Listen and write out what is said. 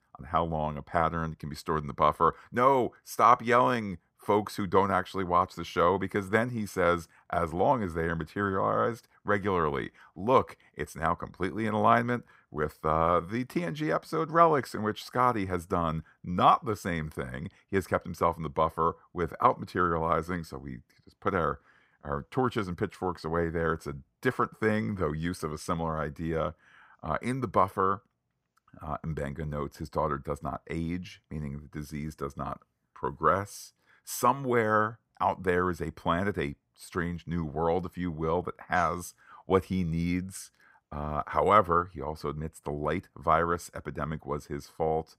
on how long a pattern can be stored in the buffer. No, stop yelling. Folks who don't actually watch the show, because then he says, as long as they are materialized regularly, look, it's now completely in alignment with uh, the TNG episode *Relics*, in which Scotty has done not the same thing. He has kept himself in the buffer without materializing. So we just put our our torches and pitchforks away there. It's a different thing, though, use of a similar idea uh, in the buffer. Uh, and Benga notes his daughter does not age, meaning the disease does not progress. Somewhere out there is a planet, a strange new world, if you will, that has what he needs. Uh, however, he also admits the light virus epidemic was his fault.